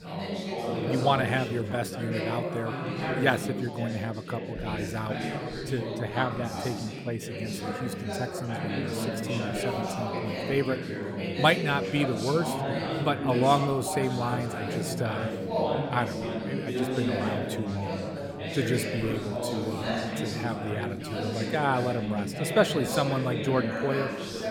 you want to have your best unit out there. Yes, if you're going to have a couple guys out to to have that taking place against the Houston Texans when you're a 16 or 17 point favorite, might not be the worst. But along those same lines, I just uh, I don't know. Maybe I've just been around too long to just be able to uh to have the attitude of like ah, let him rest. Especially someone like Jordan Poyer,